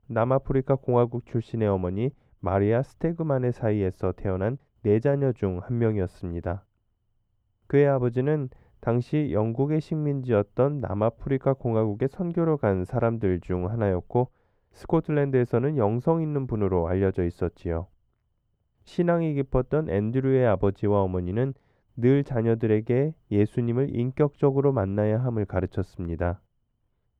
남아프리카 공화국 출신의 어머니 마리아 스테그만의 사이에서 태어난 네 자녀 중한 명이었습니다. 그의 아버지는 당시 영국의 식민지였던 남아프리카 공화국에 선교로 간 사람들 중 하나였고, 스코틀랜드에서는 영성 있는 분으로 알려져 있었지요. 신앙이 깊었던 앤드류의 아버지와 어머니는 늘 자녀들에게 예수님을 인격적으로 만나야 함을 가르쳤습니다.